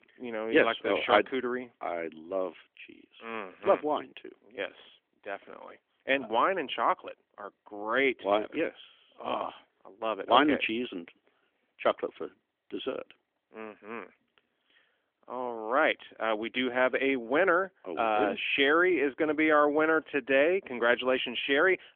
you know, you yes. like the oh, charcuterie? I'd, I love cheese. Mm-hmm. Love wine too. Yes, definitely. And wow. wine and chocolate. Are great. Why, yes. Oh, I love it. Wine okay. and cheese and chocolate for dessert. All mm-hmm. All right. Uh, we do have a winner. Oh, uh, Sherry is going to be our winner today. Congratulations, Sherry.